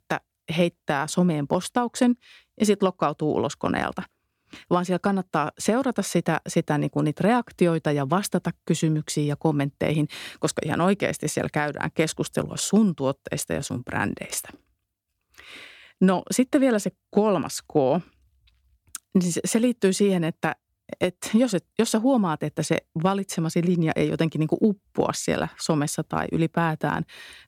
heittää someen postauksen ja sitten lokkautuu ulos koneelta vaan siellä kannattaa seurata sitä, sitä niin kuin niitä reaktioita ja vastata kysymyksiin ja kommentteihin, koska ihan oikeasti siellä käydään keskustelua sun tuotteista ja sun brändeistä. No sitten vielä se kolmas K. Se liittyy siihen, että, et jos jos sä huomaat, että se valitsemasi linja ei jotenkin niin uppoa siellä somessa tai ylipäätään